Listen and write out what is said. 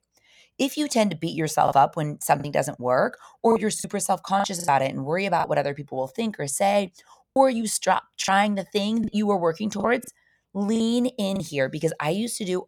If you tend to beat yourself up when something doesn't work, or you're super self conscious about it and worry about what other people will think or say, or you stop trying the thing that you were working towards, lean in here because I used to do